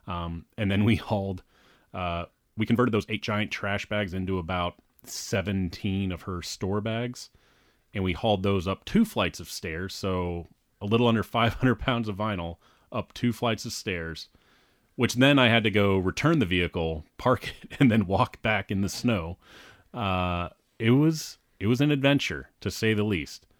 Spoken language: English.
Um, and then we hauled, uh, we converted those eight giant trash bags into about 17 of her store bags. And we hauled those up two flights of stairs. So a little under 500 pounds of vinyl. Up two flights of stairs, which then I had to go return the vehicle, park it, and then walk back in the snow. Uh, it, was, it was an adventure, to say the least.